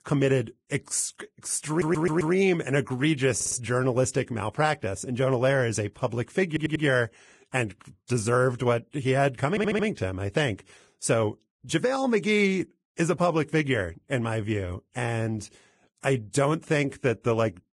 committed ex- extreme and egregious journalistic malpractice and Joan O'Leary is a public figure. And deserved what he had coming to him, I think. So JaVale McGee is a public figure, in my view. And I don't think that the like